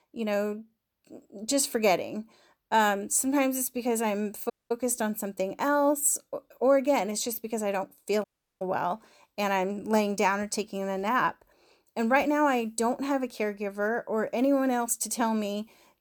you know, just forgetting. Um, sometimes it's because I'm focused on something else, or, or again, it's just because I don't feel well. And I'm laying down or taking a nap. And right now I don't have a caregiver or anyone else to tell me,